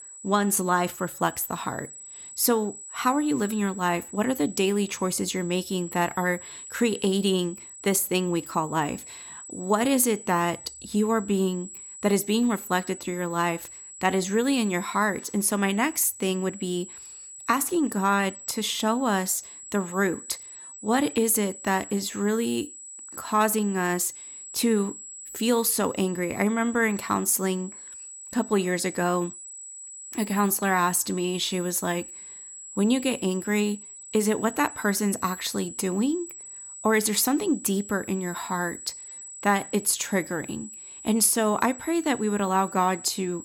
one's life reflects the heart. So, how are you living your life? What are the daily choices you're making that are creating this thing we call life? What is it that you are being that is being reflected through your life that is really in your heart. And so, my next thing would be asking God to show us the root. What is it that is really causing us to feel so angry? I remember in counseling a couple years ago, a counselor asked me, She was like, when you get angry, is it what that person's actually doing, or is there something deeper in your heart? That it's triggering. And so I pray that we would allow God to